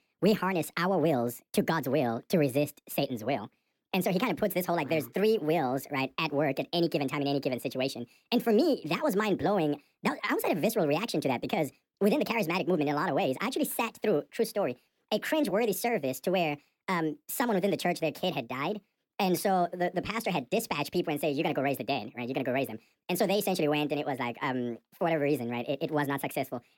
we harness our wills to God's will to resist Satan's will. And so he kind of puts this whole like wow. there's three wills, right, at work at any given time in any given situation. And for me, that was mind-blowing. That was I almost had a visceral reaction to that because within the charismatic movement, in a lot of ways, I actually sat through, true story, a cringe-worthy service to where um, someone within the church, their kid had died. And so the the pastor had dispatched people and say, You're gonna go raise the dead, right? You're gonna go raise them. And so they essentially went, and it was like, um, for whatever reason, right? It, it was not successful.